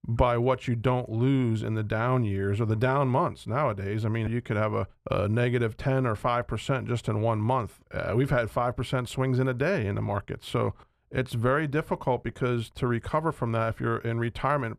by what you don't lose in the down years or the down months. Nowadays, I mean, you could have a, a negative 10 or 5% just in one month. Uh, we've had 5% swings in a day in the market. So it's very difficult because to recover from that, if you're in retirement,